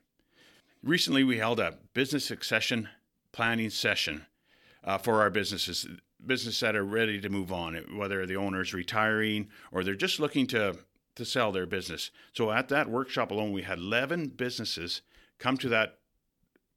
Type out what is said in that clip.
Recently, we held a business succession planning session uh, for our businesses, businesses that are ready to move on, whether the owner is retiring or they're just looking to, to sell their business. So, at that workshop alone, we had 11 businesses come to that